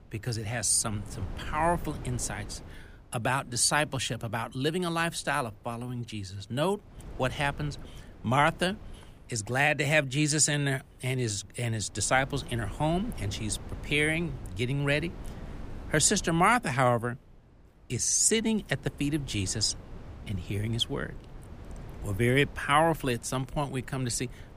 because it has some some powerful insights about discipleship, about living a lifestyle of following Jesus. Note what happens: Martha is glad to have Jesus and, her, and his and his disciples in her home, and she's preparing, getting ready. Her sister Martha, however, is sitting at the feet of Jesus and hearing his word. Well, very powerfully at some point we come to see